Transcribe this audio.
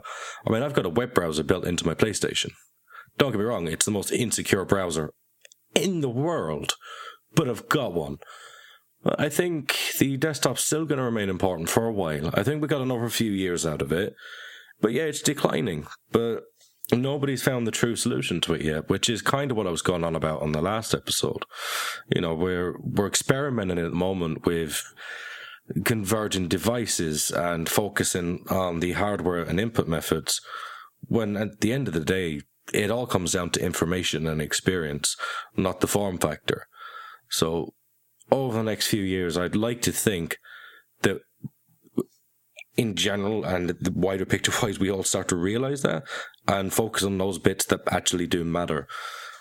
I mean, I've got a web browser built into my PlayStation. Don't get me wrong, it's the most insecure browser in the world. But I've got one. I think the desktop's still gonna remain important for a while. I think we got another few years out of it. But yeah, it's declining. But nobody's found the true solution to it yet, which is kind of what I was going on about on the last episode. You know, we're we're experimenting at the moment with converging devices and focusing on the hardware and input methods when at the end of the day it all comes down to information and experience, not the form factor so over the next few years i'd like to think that in general and the wider picture wise we all start to realize that and focus on those bits that actually do matter